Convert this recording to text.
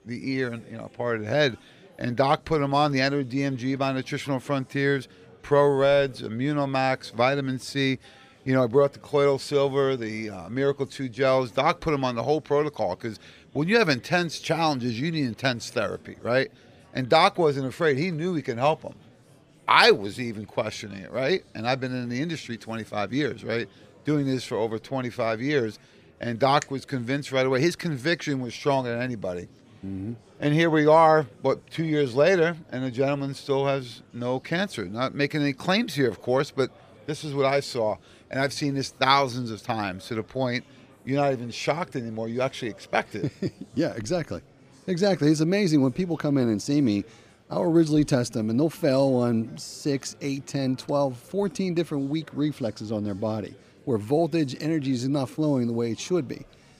ear and you know part of the head. And Doc put him on the Andrew DMG by Nutritional Frontiers, Pro Reds, ImmunoMax, Vitamin C. You know, I brought the coil silver, the uh, Miracle-2 gels. Doc put them on the whole protocol because when you have intense challenges, you need intense therapy, right? Mm-hmm. And Doc wasn't afraid. He knew he could help him. I was even questioning it, right? And I've been in the industry 25 years, right? Doing this for over 25 years. And Doc was convinced right away. His conviction was stronger than anybody. Mm-hmm. And here we are, what, two years later, and the gentleman still has no cancer. Not making any claims here, of course, but... This is what I saw, and I've seen this thousands of times to the point you're not even shocked anymore. You actually expect it. yeah, exactly. Exactly. It's amazing. When people come in and see me, I'll originally test them, and they'll fail on 6, 8, 10, 12, 14 different weak reflexes on their body where voltage energy is not flowing the way it should be.